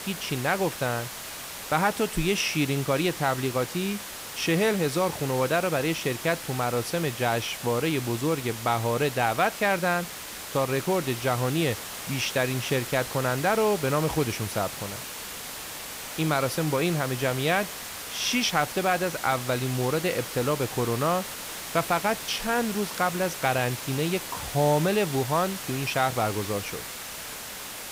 نگفتن و حتی توی شیرینکاری تبلیغاتی چهل هزار خانواده را برای شرکت تو مراسم جشنواره بزرگ بهاره دعوت کردند تا رکورد جهانی بیشترین شرکت کننده رو به نام خودشون ثبت کنند. این مراسم با این همه جمعیت شش هفته بعد از اولین مورد ابتلا به کرونا و فقط چند روز قبل از قرنطینه کامل ووهان تو این شهر برگزار شد.